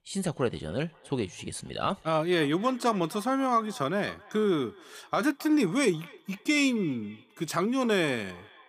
신사쿠라 대전을 소개해 주시겠습니다. 아, 예. 요번 작 먼저 설명하기 전에 그 아저튼 님왜이이 이, 이 게임 그 작년에